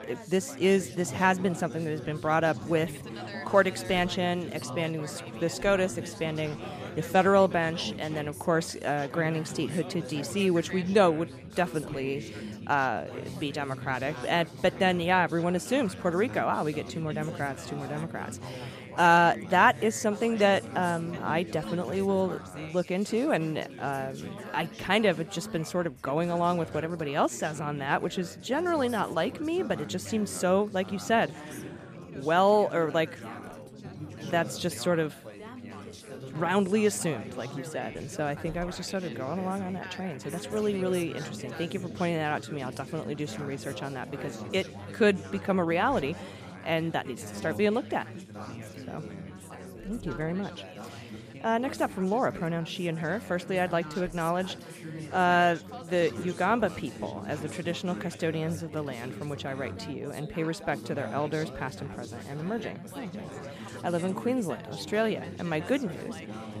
this is this has been something that has been brought up with court expansion, expanding the the SCOTUS, expanding the federal bench, and then of course, uh, granting statehood to DC, which we know would definitely uh, be Democratic. But then, yeah, everyone assumes Puerto Rico. Ah, wow, we get two more Democrats. Two more Democrats. Uh, that is something that um, I definitely will look into. And um, I kind of have just been sort of going along with what everybody else says on that, which is generally not like me, but it just seems so, like you said, well, or like that's just sort of roundly assumed, like you said. And so I think I was just sort of going along on that train. So that's really, really interesting. Thank you for pointing that out to me. I'll definitely do some research on that because it could become a reality and that needs to start being looked at. So, thank you very much. Uh, next up from Laura, pronouns she and her. Firstly, I'd like to acknowledge uh, the Ugamba people as the traditional custodians of the land from which I write to you and pay respect to their elders, past and present, and emerging. Oh, nice. I live in Queensland, Australia. And my good news